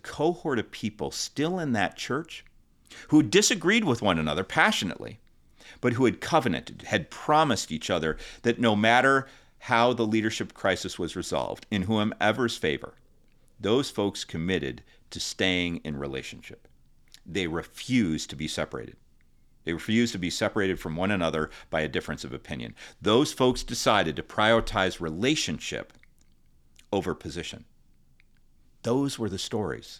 cohort of people still in that church who disagreed with one another passionately, but who had covenanted, had promised each other that no matter how the leadership crisis was resolved, in whomever's favor, those folks committed to staying in relationship. They refused to be separated. They refused to be separated from one another by a difference of opinion. Those folks decided to prioritize relationship over position. Those were the stories